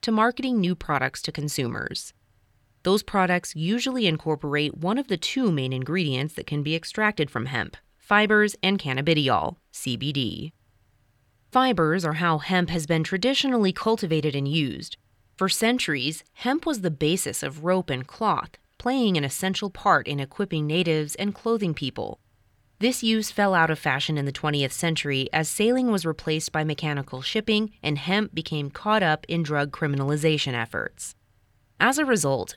to marketing new products to consumers. Those products usually incorporate one of the two main ingredients that can be extracted from hemp fibers and cannabidiol, CBD. Fibers are how hemp has been traditionally cultivated and used. For centuries, hemp was the basis of rope and cloth, playing an essential part in equipping natives and clothing people. This use fell out of fashion in the 20th century as sailing was replaced by mechanical shipping and hemp became caught up in drug criminalization efforts. As a result,